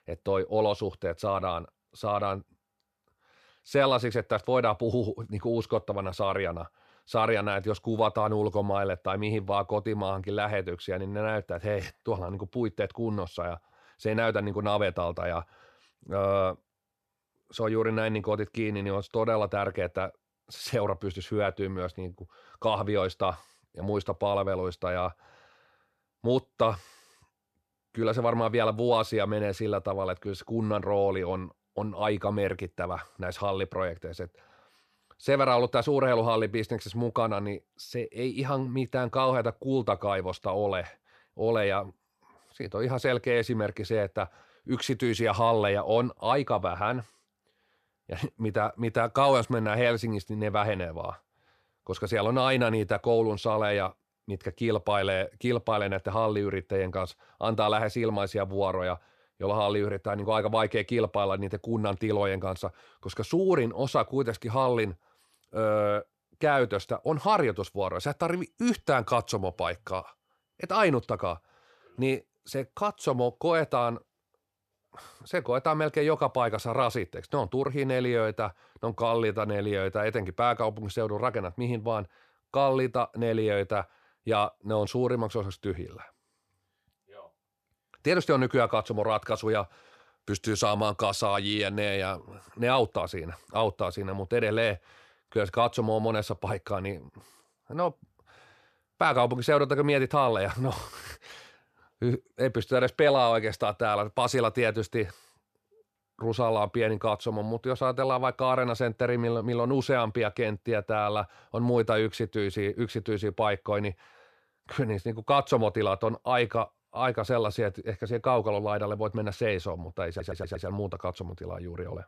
että toi olosuhteet saadaan, saadaan sellaisiksi, että tästä voidaan puhua niinku uskottavana sarjana. Sarjana, että jos kuvataan ulkomaille tai mihin vaan kotimaahankin lähetyksiä, niin ne näyttää, että hei, tuolla on niinku puitteet kunnossa ja se ei näytä niinku navetalta ja... Öö, se on juuri näin, niin kun otit kiinni, niin on todella tärkeää, että seura pystyisi hyötyä myös kahvioista ja muista palveluista. Ja, mutta kyllä se varmaan vielä vuosia menee sillä tavalla, että kyllä se kunnan rooli on, on aika merkittävä näissä halliprojekteissa. Et sen verran ollut tässä urheiluhallibisneksessä mukana, niin se ei ihan mitään kauheata kultakaivosta ole. ole. ja siitä on ihan selkeä esimerkki se, että yksityisiä halleja on aika vähän – ja mitä mitä kauan, jos mennään Helsingistä, niin ne vähenee vaan, koska siellä on aina niitä koulun saleja, mitkä kilpailee, kilpailee näiden halliyrittäjien kanssa, antaa lähes ilmaisia vuoroja, joilla halliyrittäjä on niin aika vaikea kilpailla niiden kunnan tilojen kanssa, koska suurin osa kuitenkin hallin öö, käytöstä on harjoitusvuoroja. Sä et tarvi yhtään katsomopaikkaa, et ainuttakaan. Niin se katsomo koetaan – se koetaan melkein joka paikassa rasitteeksi. Ne on turhi neliöitä, ne on kalliita neliöitä, etenkin pääkaupunkiseudun rakennat mihin vaan, kalliita neliöitä ja ne on suurimmaksi osaksi tyhjillä. Joo. Tietysti on nykyään ratkaisuja, pystyy saamaan kasaa JNE ja, ja ne auttaa siinä, auttaa siinä, mutta edelleen kyllä se katsomo on monessa paikkaa, niin no pääkaupunkiseudulta kun mietit halleja, no ei pysty edes pelaamaan oikeastaan täällä. Pasilla tietysti Rusalla on pieni katsomo, mutta jos ajatellaan vaikka Arenacenterin, millä, millä on useampia kenttiä täällä, on muita yksityisiä, yksityisiä paikkoja, niin, kyllä niissä, niin kuin katsomotilat on aika, aika sellaisia, että ehkä siihen kaukalon laidalle voit mennä seisoon, mutta ei siellä muuta katsomotilaa juuri ole.